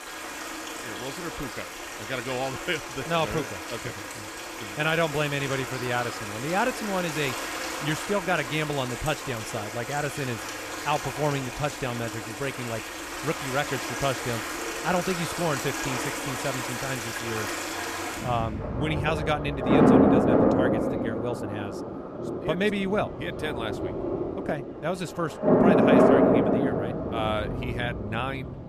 Garrett Wilson or Puka? I gotta go all the way up there. No, all Puka. Right? Okay. Puka, yeah. And I don't blame anybody for the Addison one. The Addison one is a—you're still got to gamble on the touchdown side. Like Addison is outperforming the touchdown metrics. He's breaking like rookie records for touchdowns. I don't think he's scoring 15, 16, 17 times this year. Um, when he hasn't gotten into the end zone, he doesn't have the targets that Garrett Wilson has. But had, maybe he will. He had 10 last week. Okay, that was his first, probably the highest target game of the year, right? Uh, he had nine